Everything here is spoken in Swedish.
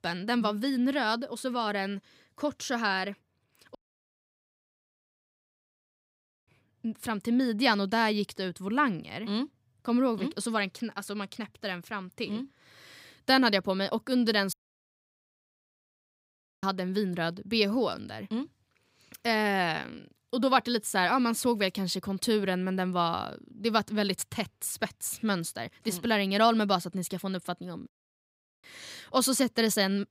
Den var vinröd och så var den kort så här. fram till midjan och där gick det ut volanger. Mm. Kommer du ihåg? Mm. Och så var den knä, alltså man knäppte man den fram till. Mm. Den hade jag på mig och under den så jag hade en vinröd bh under. Mm. Eh, och då var det lite så, här. Ja, man såg väl kanske konturen men den var, det var ett väldigt tätt spetsmönster. Det spelar mm. ingen roll men bara så att ni ska få en uppfattning om Och så sätter det sig en,